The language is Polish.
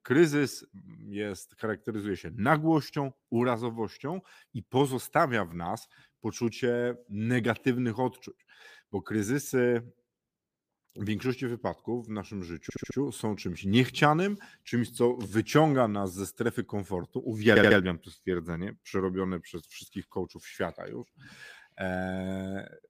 kryzys jest charakteryzuje się nagłością, urazowością i pozostawia w nas poczucie negatywnych odczuć, bo kryzysy w większości wypadków w naszym życiu są czymś niechcianym, czymś, co wyciąga nas ze strefy komfortu. Uwielbiam to stwierdzenie, przerobione przez wszystkich kołczów świata już.